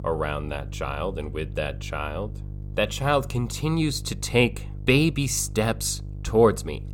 around that child and with that child. That child continues to take baby steps towards me